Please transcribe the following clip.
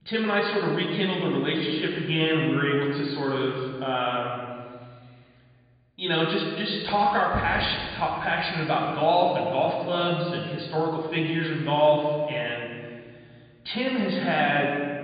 Tim and I sort of rekindled the relationship again, and we were able to sort of um, you know just just talk our passion, talk passionate about golf and golf clubs and historical figures in golf. And Tim has had